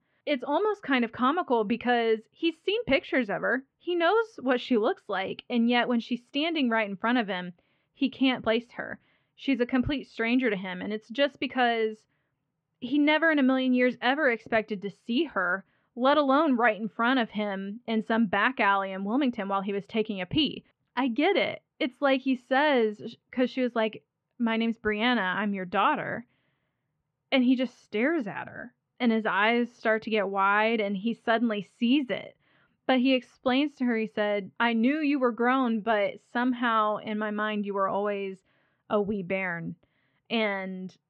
It's almost kind of comical because he's seen pictures of her. He knows what she looks like. And yet, when she's standing right in front of him, he can't place her. She's a complete stranger to him. And it's just because he never in a million years ever expected to see her, let alone right in front of him in some back alley in Wilmington while he was taking a pee. I get it. It's like he says, because she was like, My name's Brianna. I'm your daughter. And he just stares at her, and his eyes start to get wide, and he suddenly sees it. But he explains to her he said, I knew you were grown, but somehow in my mind, you were always a wee bairn, and